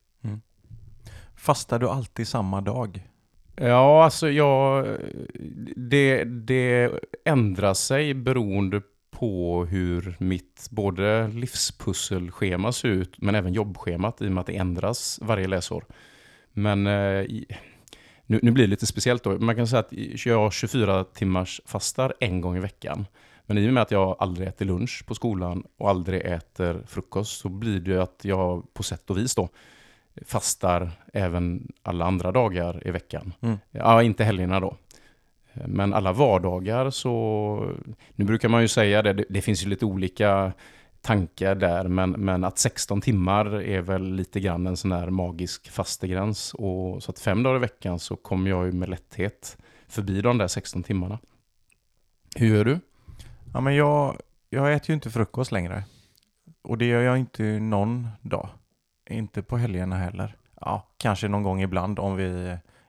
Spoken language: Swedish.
Fastar du alltid samma dag? Ja, alltså ja, det, det ändrar sig beroende på hur mitt både livspusselschema ser ut, men även jobbschemat i och med att det ändras varje läsår. Men eh, nu, nu blir det lite speciellt då. Man kan säga att jag har 24 timmars fastar en gång i veckan. Men i och med att jag aldrig äter lunch på skolan och aldrig äter frukost så blir det ju att jag på sätt och vis då fastar även alla andra dagar i veckan. Mm. Ja, inte helgerna då. Men alla vardagar så, nu brukar man ju säga det, det, det finns ju lite olika tankar där, men, men att 16 timmar är väl lite grann en sån här magisk fastegräns. Och, så att fem dagar i veckan så kommer jag ju med lätthet förbi de där 16 timmarna. Hur gör du? Ja, men jag, jag äter ju inte frukost längre. Och det gör jag inte någon dag. Inte på helgerna heller. Ja, kanske någon gång ibland om vi